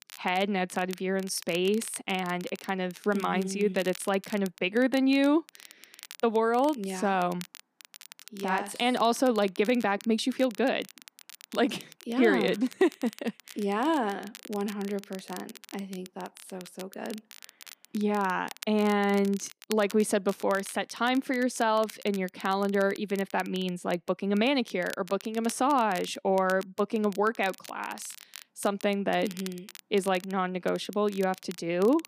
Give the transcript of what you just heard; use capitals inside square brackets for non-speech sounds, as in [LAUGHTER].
head and outside of your own space, and it kind of reminds mm. you that it's like kind of bigger than you, the world yeah. so yeah and also, like giving back makes you feel good, like yeah. period. [LAUGHS] yeah, one hundred percent, I think that's so, so good. Yeah. And like we said before, set time for yourself and your calendar, even if that means like booking a manicure or booking a massage or booking a workout class, something that Mm -hmm. is like non negotiable, you have to do.